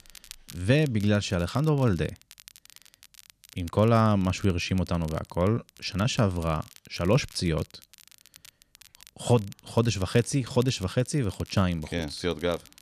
ובגלל שאלחנדר וולדה, עם כל מה שהוא הרשים אותנו והכול, שנה שעברה, שלוש פציעות, חודש וחצי, חודש וחצי וחודשיים בחוץ.